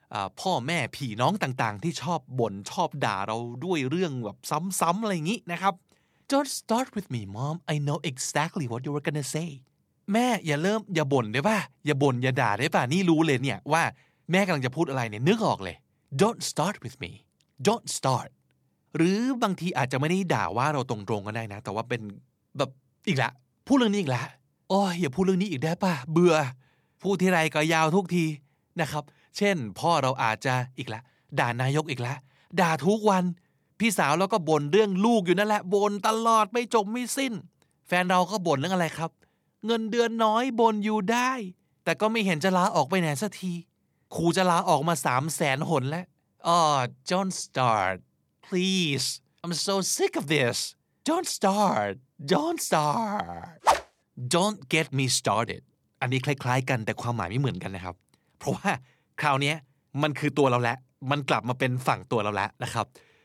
พ่อแม่พี่น้องต่างๆที่ชอบบน่นชอบดา่าเราด้วยเรื่องแบบซ้ำๆอะไรอย่างนี้นะครับ Don't start with me, Mom. I know exactly what you were gonna say. แม่อย่าเริ่มอย่าบ่นได้ป่ะอย่าบ่นอย่าด่าได้ป่ะนี่รู้เลยเนี่ยว่าแม่กำลังจะพูดอะไรเนี่ยนึกออกเลย Don't start with me. Don't start. หรือบางทีอาจจะไม่ได้ด่าว่าเราตรงๆก็ได้นะแต่ว่าเป็นแบบอีกละพูดเรื่องนี้อีกละโอ้ยอย่าพูดเรื่องนี้อีกได้ป่ะเบื่อพูดทีไรก็ยาวทุกทีนะครับเช่นพ่อเราอาจจะอีกแล้วด่านายกอีกแล้วด่าทุกวันพี่สาวเราก็บ่นเรื่องลูกอยู่นั่นแหละบ่นตลอดไม่จบไม่สิน้นแฟนเราก็บ่นเรื่องอะไรครับเงินเดือนน้อยบ่นอยู่ได้แต่ก็ไม่เห็นจะลาออกไปไหนสักทีรูจะลาออกมาสามแสนหนแล้วอ๋อ oh, don't start please i'm so sick of this don't start. don't start don't start don't get me started อันนี้คล้ายๆกันแต่ความหมายไม่เหมือนกันนะครับเพราะว่าคราวนี้มันคือตัวเราและมันกลับมาเป็นฝั่งตัวเราแลวนะครับ